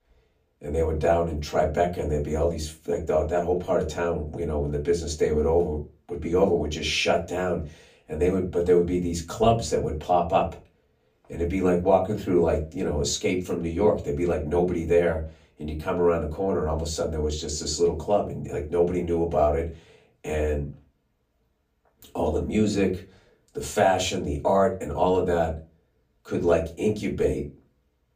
and they were down in tribeca and there'd be all these like the, that whole part of town you know when the business day would over would be over would just shut down and they would but there would be these clubs that would pop up and it'd be like walking through like, you know, Escape from New York. There'd be like nobody there. And you come around the corner and all of a sudden there was just this little club and like nobody knew about it. And all the music, the fashion, the art, and all of that could like incubate,